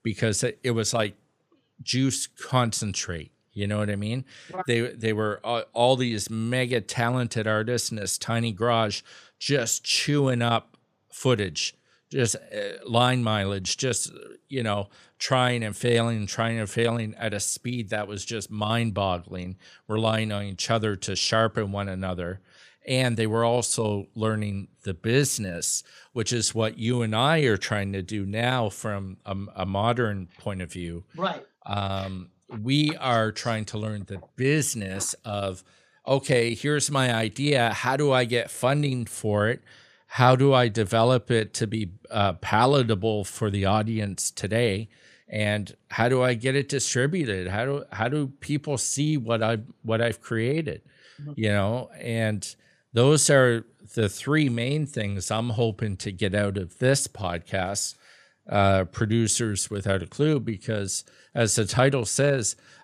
because it was like juice concentrate you know what i mean wow. they, they were all these mega talented artists in this tiny garage just chewing up footage just line mileage, just, you know, trying and failing, trying and failing at a speed that was just mind boggling, relying on each other to sharpen one another. And they were also learning the business, which is what you and I are trying to do now from a, a modern point of view. Right. Um, we are trying to learn the business of, okay, here's my idea. How do I get funding for it? how do i develop it to be uh, palatable for the audience today and how do i get it distributed how do, how do people see what i've what i've created okay. you know and those are the three main things i'm hoping to get out of this podcast uh, producers without a clue because as the title says